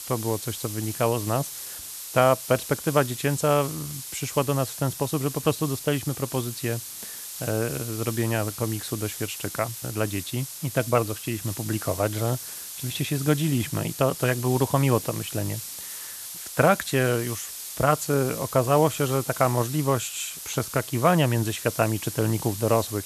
To było coś, co wynikało z nas. Ta perspektywa dziecięca przyszła do nas w ten sposób, że po prostu dostaliśmy propozycję. Zrobienia komiksu do dla dzieci i tak bardzo chcieliśmy publikować, że oczywiście się zgodziliśmy, i to, to jakby uruchomiło to myślenie. W trakcie już pracy okazało się, że taka możliwość przeskakiwania między światami czytelników